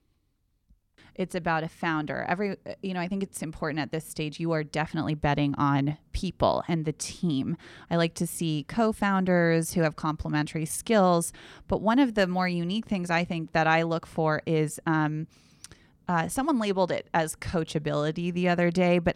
it's about a founder every you know i think it's important at this stage you are definitely betting on people and the team i like to see co-founders who have complementary skills but one of the more unique things i think that i look for is um, uh, someone labeled it as coachability the other day